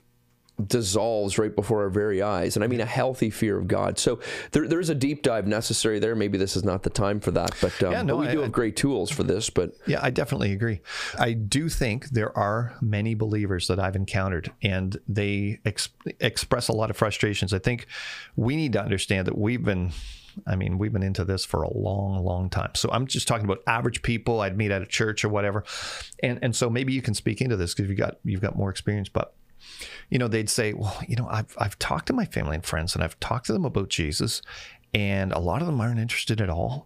dissolves right before our very eyes and i mean a healthy fear of god so there, there is a deep dive necessary there maybe this is not the time for that but, um, yeah, no, but we I, do I, have great tools for this but yeah i definitely agree i do think there are many believers that i've encountered and they ex- express a lot of frustrations i think we need to understand that we've been i mean we've been into this for a long long time so i'm just talking about average people i'd meet at a church or whatever and and so maybe you can speak into this because you got you've got more experience but you know, they'd say, well, you know, I've, I've talked to my family and friends and I've talked to them about Jesus, and a lot of them aren't interested at all.